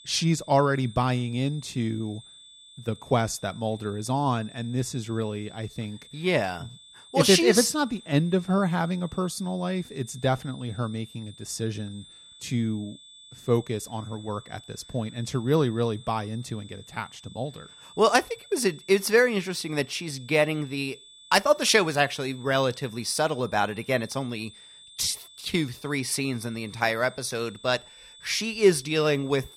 she's already buying into the quest that Mulder is on. And this is really, I think, yeah. Well, if if it's not the end of her having a personal life, it's definitely her making a decision to focus on her work at this point and to really really buy into and get attached to mulder well i think it was a, it's very interesting that she's getting the i thought the show was actually relatively subtle about it again it's only two three scenes in the entire episode but she is dealing with